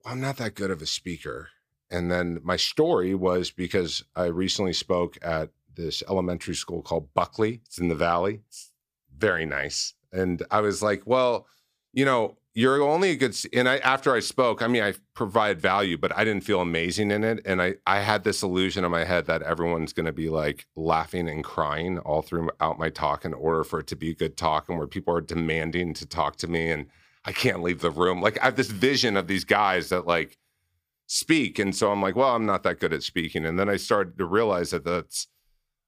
well, i'm not that good of a speaker and then my story was because i recently spoke at this elementary school called buckley it's in the valley very nice and i was like well you know you're only a good and i after i spoke i mean i provide value but i didn't feel amazing in it and i, I had this illusion in my head that everyone's going to be like laughing and crying all throughout my talk in order for it to be a good talk and where people are demanding to talk to me and I can't leave the room. Like, I have this vision of these guys that like speak. And so I'm like, well, I'm not that good at speaking. And then I started to realize that that's